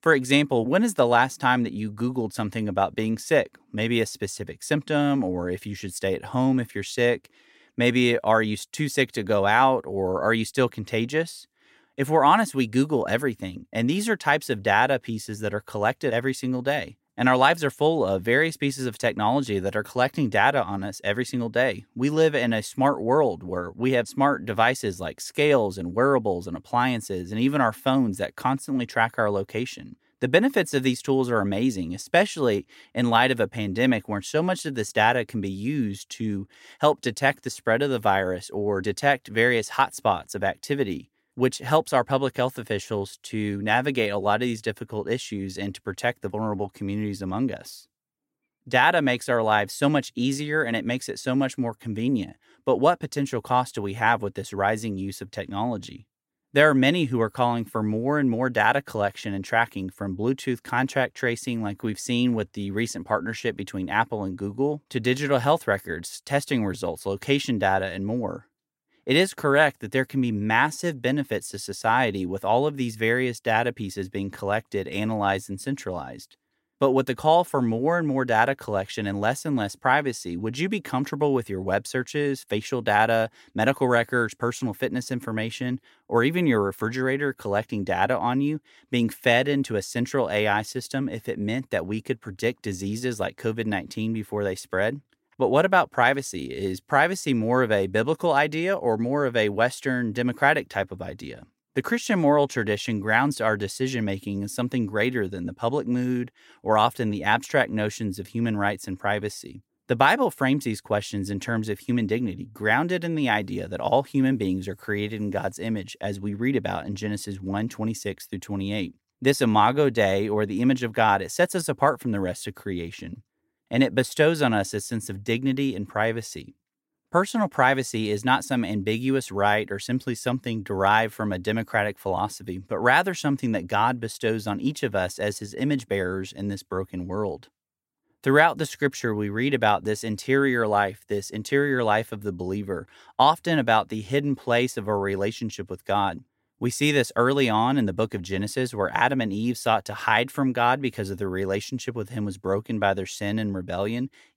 For example, when is the last time that you Googled something about being sick? Maybe a specific symptom, or if you should stay at home if you're sick maybe are you too sick to go out or are you still contagious if we're honest we google everything and these are types of data pieces that are collected every single day and our lives are full of various pieces of technology that are collecting data on us every single day we live in a smart world where we have smart devices like scales and wearables and appliances and even our phones that constantly track our location the benefits of these tools are amazing, especially in light of a pandemic where so much of this data can be used to help detect the spread of the virus or detect various hotspots of activity, which helps our public health officials to navigate a lot of these difficult issues and to protect the vulnerable communities among us. Data makes our lives so much easier and it makes it so much more convenient. But what potential costs do we have with this rising use of technology? there are many who are calling for more and more data collection and tracking from bluetooth contract tracing like we've seen with the recent partnership between apple and google to digital health records testing results location data and more it is correct that there can be massive benefits to society with all of these various data pieces being collected analyzed and centralized but with the call for more and more data collection and less and less privacy, would you be comfortable with your web searches, facial data, medical records, personal fitness information, or even your refrigerator collecting data on you being fed into a central AI system if it meant that we could predict diseases like COVID 19 before they spread? But what about privacy? Is privacy more of a biblical idea or more of a Western democratic type of idea? the christian moral tradition grounds our decision making in something greater than the public mood or often the abstract notions of human rights and privacy. the bible frames these questions in terms of human dignity grounded in the idea that all human beings are created in god's image as we read about in genesis 1 26 through 28 this imago dei or the image of god it sets us apart from the rest of creation and it bestows on us a sense of dignity and privacy. Personal privacy is not some ambiguous right or simply something derived from a democratic philosophy, but rather something that God bestows on each of us as his image bearers in this broken world. Throughout the scripture, we read about this interior life, this interior life of the believer, often about the hidden place of our relationship with God. We see this early on in the book of Genesis where Adam and Eve sought to hide from God because of their relationship with Him was broken by their sin and rebellion,